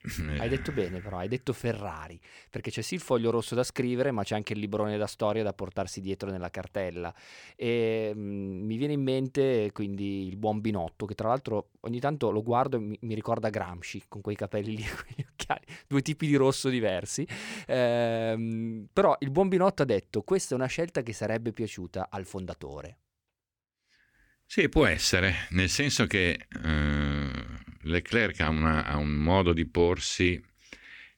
Hai detto bene, però, hai detto Ferrari, perché c'è sì il foglio rosso da scrivere, ma c'è anche il librone da storia da portarsi dietro nella cartella. E mh, mi viene in mente quindi il buon Binotto, che tra l'altro ogni tanto lo guardo e mi, mi ricorda Gramsci con quei capelli lì. Quindi... Due tipi di rosso diversi, eh, però, il buon binotto ha detto: questa è una scelta che sarebbe piaciuta al fondatore, sì. Può essere nel senso che eh, Leclerc ha, una, ha un modo di porsi